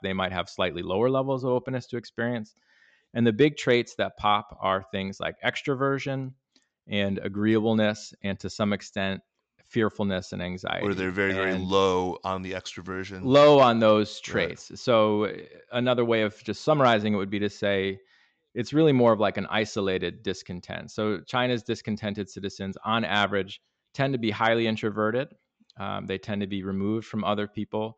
they might have slightly lower levels of openness to experience. And the big traits that pop are things like extroversion and agreeableness, and to some extent, fearfulness and anxiety. Or they're very, very and low on the extroversion. Low on those traits. Right. So another way of just summarizing it would be to say, it's really more of like an isolated discontent. So China's discontented citizens, on average, tend to be highly introverted. Um, they tend to be removed from other people.